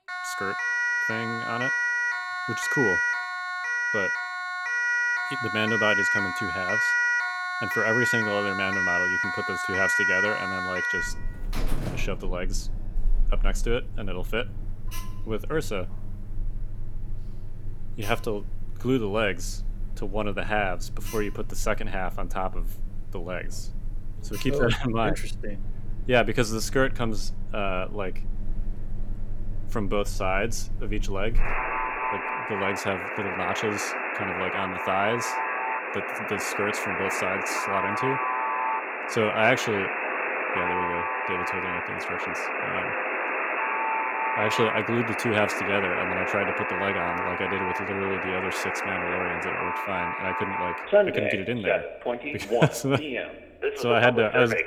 skirt thing on it, which is cool. But the Mando bodies come in two halves, and for every single other Mando model, you can put those two halves together and then like just kind of shove the legs up next to it and it'll fit. With Ursa, you have to glue the legs to one of the halves before you put the second half on top of the legs. So keep oh, that in mind. Interesting. Yeah, because the skirt comes uh like from both sides of each leg. Like the legs have little notches kind of like on the thighs that the skirts from both sides slot into. So I actually Yeah, there you go. David's holding up the instructions. Um Actually, I glued the two halves together, and then I tried to put the leg on like I did with literally the other six Mandalorians, and it worked fine. And I couldn't like I couldn't get it in there because so I had to. I was